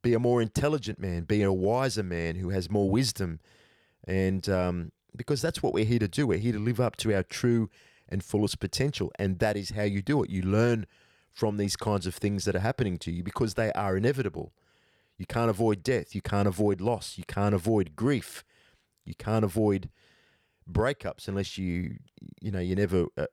be a more intelligent man, be a wiser man who has more wisdom. And um, because that's what we're here to do, we're here to live up to our true and fullest potential. And that is how you do it. You learn from these kinds of things that are happening to you because they are inevitable. You can't avoid death, you can't avoid loss, you can't avoid grief, you can't avoid breakups unless you you know you never uh,